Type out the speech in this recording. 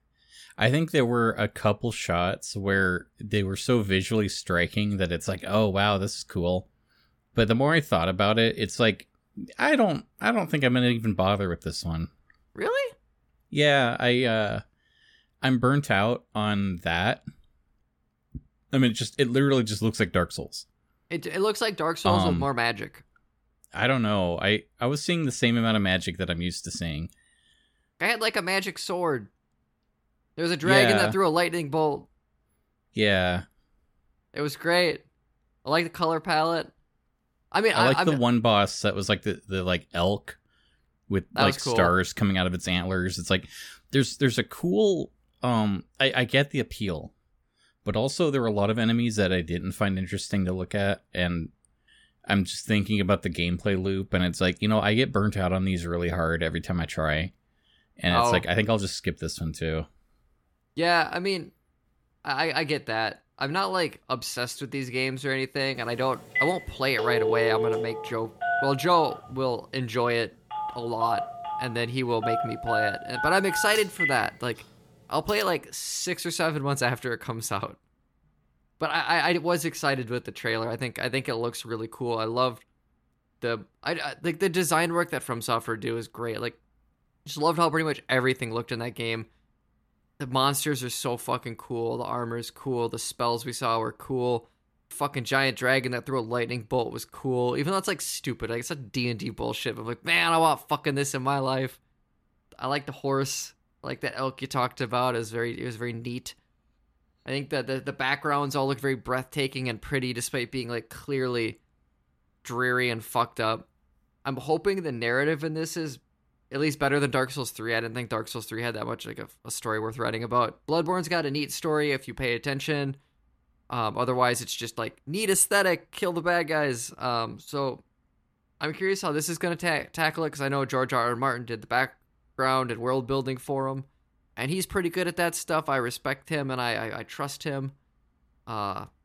I think there were a couple shots where they were so visually striking that it's like, "Oh, wow, this is cool." But the more I thought about it, it's like I don't I don't think I'm going to even bother with this one. Really? Yeah, I uh I'm burnt out on that. I mean, it just it literally just looks like Dark Souls. It it looks like Dark Souls um, with more magic. I don't know. I, I was seeing the same amount of magic that I'm used to seeing. I had like a magic sword. There was a dragon yeah. that threw a lightning bolt. Yeah. It was great. I like the color palette. I mean I, I like the I, one boss that was like the the like elk with like cool. stars coming out of its antlers. It's like there's there's a cool um I, I get the appeal. But also there were a lot of enemies that I didn't find interesting to look at and i'm just thinking about the gameplay loop and it's like you know i get burnt out on these really hard every time i try and oh. it's like i think i'll just skip this one too yeah i mean i i get that i'm not like obsessed with these games or anything and i don't i won't play it right away i'm gonna make joe well joe will enjoy it a lot and then he will make me play it but i'm excited for that like i'll play it like six or seven months after it comes out but I, I, I was excited with the trailer. I think I think it looks really cool. I loved the I, I like the design work that From Software do is great. Like just loved how pretty much everything looked in that game. The monsters are so fucking cool. The armor is cool. The spells we saw were cool. Fucking giant dragon that threw a lightning bolt was cool. Even though it's like stupid, like it's d and D bullshit. I'm like man, I want fucking this in my life. I like the horse. I like that elk you talked about is very it was very neat. I think that the, the backgrounds all look very breathtaking and pretty, despite being like clearly dreary and fucked up. I'm hoping the narrative in this is at least better than Dark Souls Three. I didn't think Dark Souls Three had that much like a story worth writing about. Bloodborne's got a neat story if you pay attention. Um, otherwise, it's just like neat aesthetic, kill the bad guys. Um, so I'm curious how this is going to ta- tackle it because I know George R. R. Martin did the background and world building for him and he's pretty good at that stuff i respect him and i, I, I trust him uh,